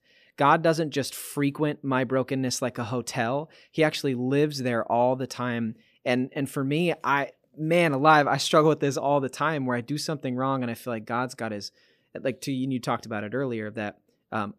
god doesn't just frequent my brokenness like a hotel he actually lives there all the time and, and for me i man alive i struggle with this all the time where i do something wrong and i feel like god's got his like to you, you talked about it earlier that um,